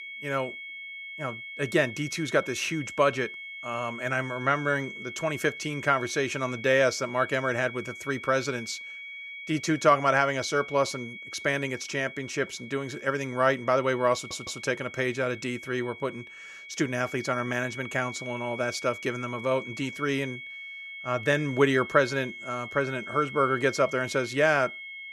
You know, you know, again, D two's got this huge budget, um, and I'm remembering the 2015 conversation on the dais that Mark Emmert had with the three presidents. D2 talking about having a surplus and expanding its championships and doing everything right. And by the way, we're also taking a page out of D3. We're putting student athletes on our management council and all that stuff, giving them a vote and D3. And uh, then Whittier president, uh, president Herzberger gets up there and says, yeah,